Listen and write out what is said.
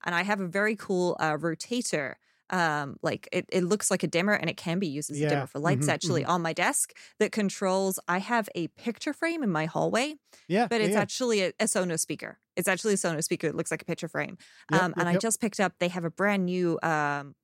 And I have a very cool rotator. Um like it it looks like a dimmer and it can be used as a yeah. dimmer for lights mm-hmm. actually mm-hmm. on my desk that controls. I have a picture frame in my hallway. Yeah. But it's yeah, actually yeah. a, a Sono speaker. It's actually a Sono speaker. It looks like a picture frame. Yep. Um and yep. I just picked up they have a brand new